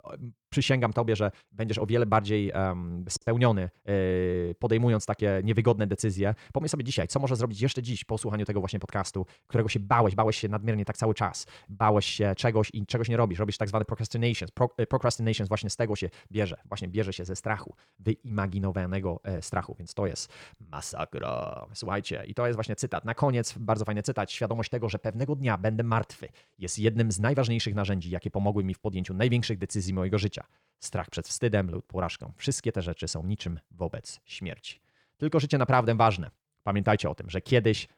Przysięgam tobie, że będziesz o wiele bardziej um, spełniony, yy, podejmując takie niewygodne decyzje. Pomyśl sobie dzisiaj, co możesz zrobić jeszcze dziś po słuchaniu tego właśnie podcastu, którego się bałeś, bałeś się nadmiernie tak cały czas, bałeś się czegoś i czegoś nie robisz, robisz tak zwane procrastinations, pro, e, procrastinations właśnie z tego się bierze, właśnie bierze się ze strachu. Wyimaginowanego e, strachu, więc to jest masakra. Słuchajcie, i to jest właśnie cytat. Na koniec bardzo fajny cytat. Świadomość tego, że pewnego dnia będę martwy, jest jednym z najważniejszych narzędzi, jakie pomogły mi w podjęciu największych decyzji mojego życia. Strach przed wstydem lub porażką. Wszystkie te rzeczy są niczym wobec śmierci. Tylko życie naprawdę ważne. Pamiętajcie o tym, że kiedyś